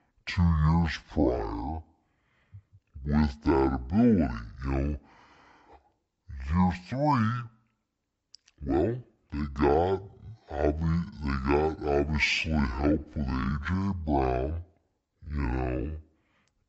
two years prior with that ability you know year three well they got, they got obviously help with aj brown you know